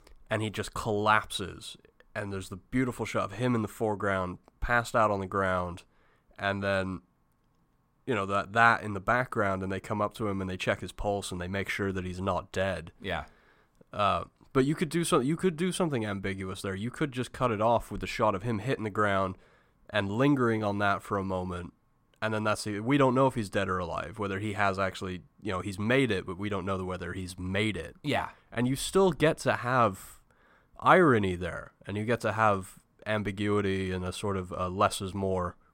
And he just collapses. And there's the beautiful shot of him in the foreground, passed out on the ground, and then you know that that in the background and they come up to him and they check his pulse and they make sure that he's not dead. Yeah. Uh, but you could do so, you could do something ambiguous there. You could just cut it off with the shot of him hitting the ground and lingering on that for a moment and then that's the. we don't know if he's dead or alive, whether he has actually, you know, he's made it, but we don't know whether he's made it. Yeah. And you still get to have irony there and you get to have ambiguity and a sort of a less is more.